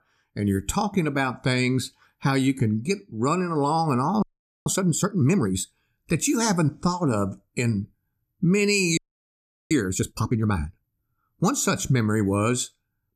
and you're talking about things, how you can get running along and all of a sudden certain memories that you haven't thought of in many years just pop in your mind. One such memory was